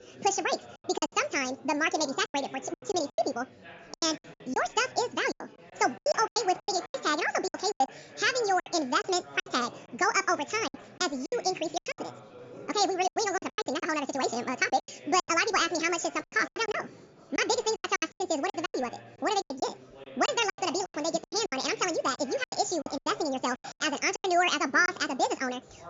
push your brakes because sometimes the market may be saturated for too, with too many free people and your stuff is valuable. So be okay with putting a price tag and also be okay with having your investment price tag go up over time as you increase your confidence. okay if we really we ain't gonna go into pricing that's a whole other situation uh, topic but a lot of people ask me how much should something cost I don't know. My biggest thing that I tell my students is what is the value of it? What are they going to get? What is their life going to be like when they get their hands on it? And I'm telling you that if you have an issue with investing in yourself as an entrepreneur, as a boss, as a business owner,